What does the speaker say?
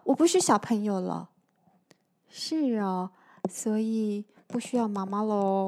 我不是小朋友了。是哦，所以不需要妈妈喽